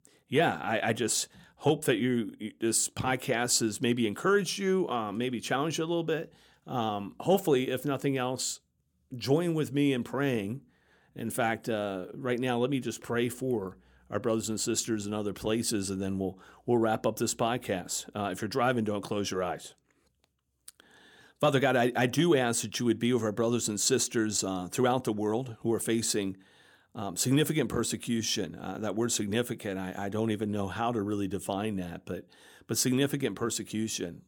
yeah I, I just hope that you, this podcast has maybe encouraged you uh, maybe challenged you a little bit um, hopefully, if nothing else, join with me in praying. In fact, uh, right now, let me just pray for our brothers and sisters in other places, and then we'll we'll wrap up this podcast. Uh, if you're driving, don't close your eyes. Father God, I I do ask that you would be with our brothers and sisters uh, throughout the world who are facing. Um, significant persecution, uh, that word significant, I, I don't even know how to really define that, but but significant persecution,